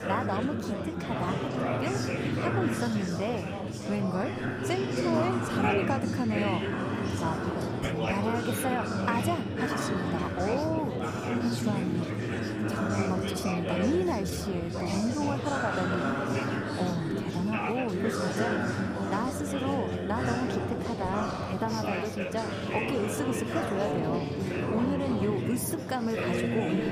나 너무 기특하다 하트 뿅 하고 있었는데 웬걸 센터에 사람이 가득하네요. 더 분발해야겠어요. 아자 하셨습니다. 오 주아님 정말 멋지십니다. 이 날씨에 또 운동을 하러 가다니 오 대단하고 이거 진짜 나 스스로 나 너무 기특하다 대단하다 이거 진짜 어깨 으쓱으쓱 해줘야 돼요 오늘은 요 으쓱감을 가지고